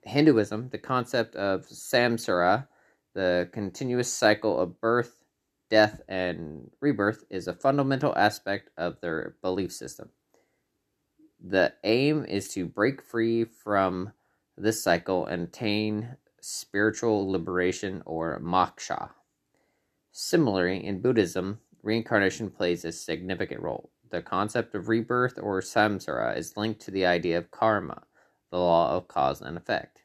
Hinduism, the concept of samsara, the continuous cycle of birth, death, and rebirth, is a fundamental aspect of their belief system. The aim is to break free from this cycle and attain spiritual liberation or moksha. Similarly, in Buddhism, reincarnation plays a significant role. The concept of rebirth or samsara is linked to the idea of karma, the law of cause and effect.